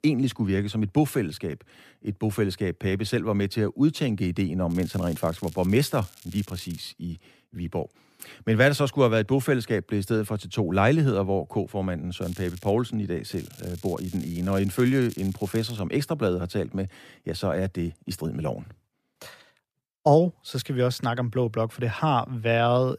egentlig skulle virke som et bofællesskab. Et bofællesskab, Pape selv var med til at udtænke ideen om, mens han rent faktisk var borgmester lige præcis i Viborg. Men hvad der så skulle have været et bofællesskab, blev i stedet for til to lejligheder, hvor K-formanden Søren Pape Poulsen i dag selv bor i den ene. Og ifølge en professor, som Ekstrabladet har talt med, ja, så er det i strid med loven. Og så skal vi også snakke om blå blok, for det har været